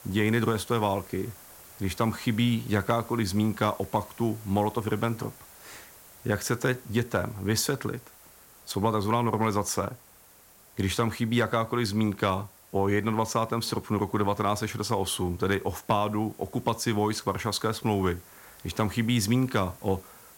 dějiny druhé světové války? když tam chybí jakákoliv zmínka o paktu Molotov-Ribbentrop. Jak chcete dětem vysvětlit, co byla tzv. normalizace, když tam chybí jakákoliv zmínka o 21. srpnu roku 1968, tedy o vpádu okupaci vojsk Varšavské smlouvy, když tam chybí zmínka o